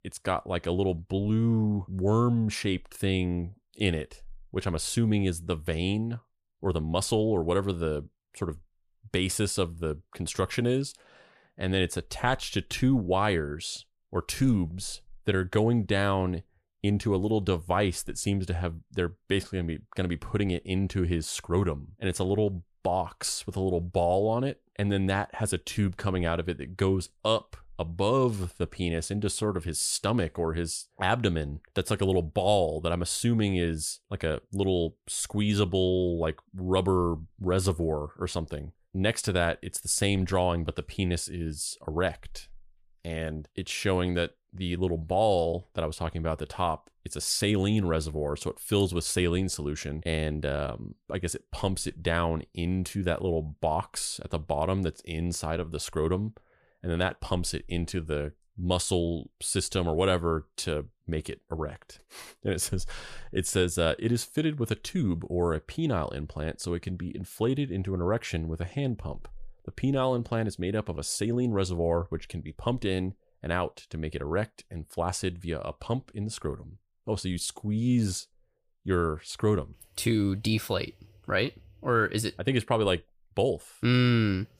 it's got like a little blue worm-shaped thing in it which i'm assuming is the vein or the muscle or whatever the sort of basis of the construction is and then it's attached to two wires or tubes that are going down into a little device that seems to have, they're basically gonna be, be putting it into his scrotum. And it's a little box with a little ball on it. And then that has a tube coming out of it that goes up above the penis into sort of his stomach or his abdomen. That's like a little ball that I'm assuming is like a little squeezable, like rubber reservoir or something. Next to that, it's the same drawing, but the penis is erect. And it's showing that. The little ball that I was talking about at the top, it's a saline reservoir. So it fills with saline solution. And um, I guess it pumps it down into that little box at the bottom that's inside of the scrotum. And then that pumps it into the muscle system or whatever to make it erect. and it says, it, says uh, it is fitted with a tube or a penile implant so it can be inflated into an erection with a hand pump. The penile implant is made up of a saline reservoir, which can be pumped in. And out to make it erect and flaccid via a pump in the scrotum. Oh, so you squeeze your scrotum. To deflate, right? Or is it. I think it's probably like both. Mm,